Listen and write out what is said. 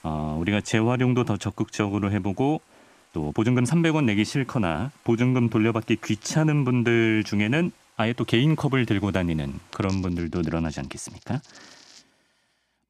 어, 우리가 재활용도 더 적극적으로 해보고 또 보증금 300원 내기 싫거나 보증금 돌려받기 귀찮은 분들 중에는 아예 또 개인 컵을 들고 다니는 그런 분들도 늘어나지 않겠습니까?